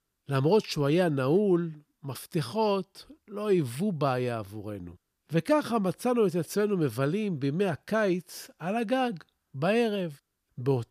למרות שהוא היה נעול, מפתחות לא היוו בעיה עבורנו. וככה מצאנו את עצמנו מבלים בימי הקיץ על הגג, בערב.